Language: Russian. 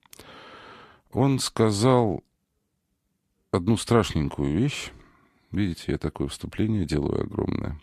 Он сказал одну страшненькую вещь. Видите, я такое вступление делаю огромное.